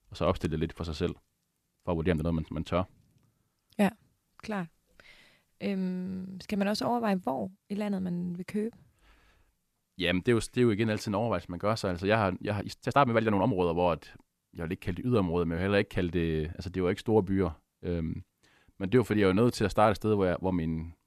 og så opstille lidt for sig selv, for at vurdere, om det er noget, man, man tør. Ja, klar. Øhm, skal man også overveje, hvor i landet man vil købe? Jamen, det er jo, det er jo igen altid en overvejelse, man gør sig. Altså, jeg har, jeg har, til at starte med, var der nogle områder, hvor at jeg vil ikke kalde det yderområdet, men jeg vil heller ikke kalde det, altså det var ikke store byer. Øhm, men det var, fordi jeg var nødt til at starte et sted, hvor, jeg, hvor mine,